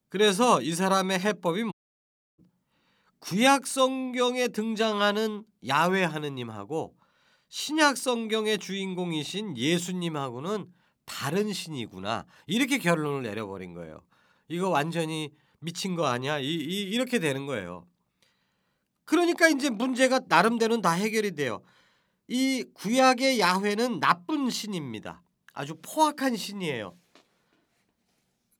그래서 이 사람의 해법이 뭐냐하면 구약 성경에 등장하는 야훼 하느님하고 신약 성경의 주인공이신 예수님하고는 다른 신이구나 이렇게 결론을 내려버린 거예요. 이거 완전히 미친 거 아니야? 이, 이, 이렇게 되는 거예요. 그러니까 이제 문제가 나름대로 다 해결이 돼요. 이 구약의 야훼는 나쁜 신입니다. 아주 포악한 신이에요.